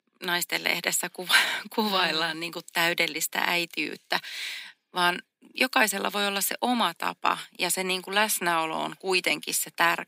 naistenlehdessä kuva- kuvaillaan niin kuin täydellistä äitiyttä, vaan jokaisella voi olla se oma tapa ja se niin kuin läsnäolo on kuitenkin se